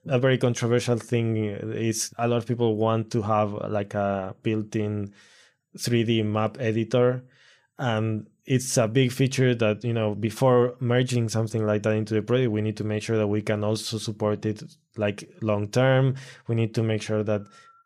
a very controversial thing, is a lot of people want to have like a built-in 3D map editor, and it's a big feature that you know before merging something like that into the project, we need to make sure that we can also support it like long term. We need to make sure that